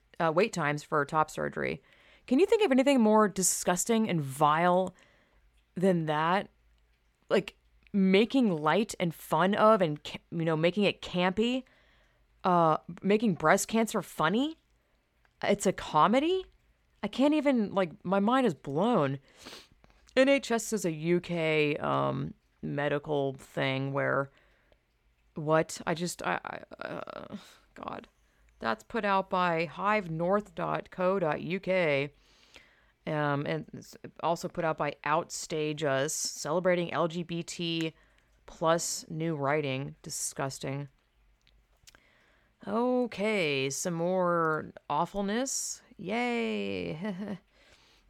uh, wait times for top surgery can you think of anything more disgusting and vile than that like making light and fun of and ca- you know making it campy uh, making breast cancer funny it's a comedy i can't even like my mind is blown nhs is a uk um, medical thing where what i just I, I uh, god that's put out by hivenorth.co.uk um, and it's also put out by outstage us celebrating lgbt plus new writing disgusting okay some more awfulness Yay!